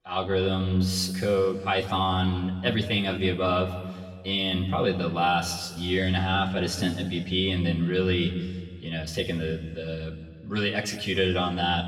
algorithms code python everything of the above in probably the last year and a half I just sent at a sent at B P and then really, you know, it's taken the, the really executed it on that